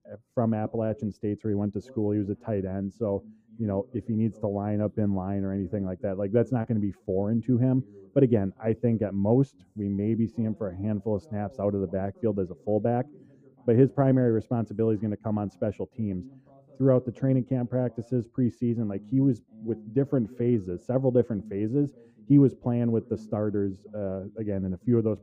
from Appalachian states where he went to school. He was a tight end. So, you know, if he needs to line up in line or anything like that, like that's not going to be foreign to him. But again, I think at most we maybe see him for a handful of snaps out of the backfield as a fullback, but his primary responsibility is going to come on special teams. Throughout the training camp practices, preseason, like he was with different phases, several different phases, he was playing with the starters uh, again in a few of those